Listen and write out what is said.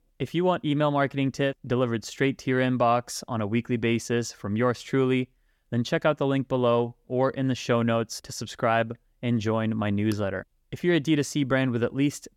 If you want email marketing tips delivered straight to your inbox on a weekly basis from yours truly, then check out the link below or in the show notes to subscribe and join my newsletter. If you're a D2C brand with at least